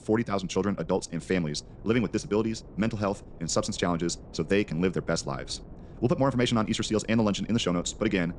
forty thousand children, adults, and families living with disabilities, mental health, and substance challenges so they can live their best lives. We'll put more information on Easter Seals and the luncheon in the show notes, but again,